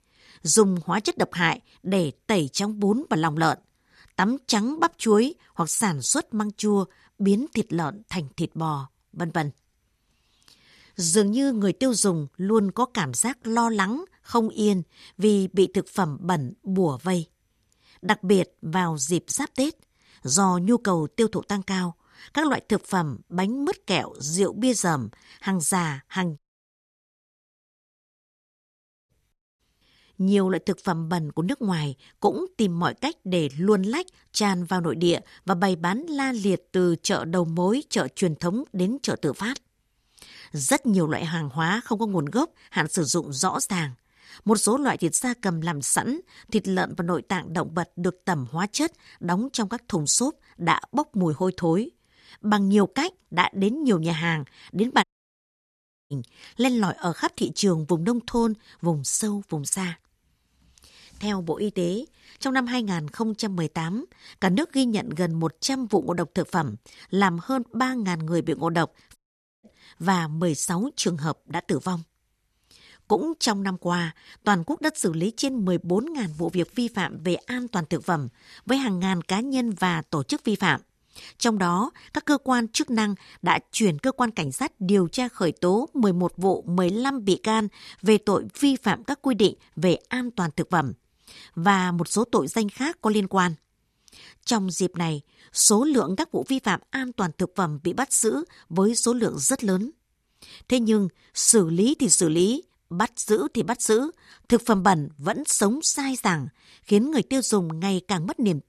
Dùng hóa chất độc hại để tẩy trắng bún và lòng lợn, tắm trắng bắp chuối hoặc sản xuất măng chua, biến thịt lợn thành thịt bò, vân vân. Dường như người tiêu dùng luôn có cảm giác lo lắng, không yên vì bị thực phẩm bẩn bùa vây. Đặc biệt vào dịp giáp Tết, do nhu cầu tiêu thụ tăng cao, các loại thực phẩm, bánh mứt kẹo, rượu bia rầm, hàng già, hàng nhái, trường. Nhiều loại thực phẩm bẩn của nước ngoài cũng tìm mọi cách để luôn lách, tràn vào nội địa và bày bán la liệt từ chợ đầu mối, chợ truyền thống đến chợ tự phát. Rất nhiều loại hàng hóa không có nguồn gốc, hạn sử dụng rõ ràng. Một số loại thịt xa cầm làm sẵn, thịt lợn và nội tạng động vật được tẩm hóa chất, đóng trong các thùng xốp đã bốc mùi hôi thối, bằng nhiều cách đã đến nhiều nhà hàng, đến bàn đình, lên lỏi ở khắp thị trường vùng nông thôn, vùng sâu, vùng xa. Theo Bộ Y tế, trong năm 2018, cả nước ghi nhận gần 100 vụ ngộ độc thực phẩm, làm hơn 3.000 người bị ngộ độc phải viện và 16 trường hợp đã tử vong. Cũng trong năm qua, toàn quốc đã xử lý trên 14.000 vụ việc vi phạm về an toàn thực phẩm với hàng ngàn cá nhân và tổ chức vi phạm. Trong đó, các cơ quan chức năng đã chuyển cơ quan cảnh sát điều tra khởi tố 11 vụ 15 bị can về tội vi phạm các quy định về an toàn thực phẩm và một số tội danh khác có liên quan. Trong dịp này, số lượng các vụ vi phạm an toàn thực phẩm bị bắt giữ với số lượng rất lớn. Thế nhưng, xử lý thì xử lý, Bắt giữ thì bắt giữ, thực phẩm bẩn vẫn sống sai rằng, khiến người tiêu dùng ngày càng mất niềm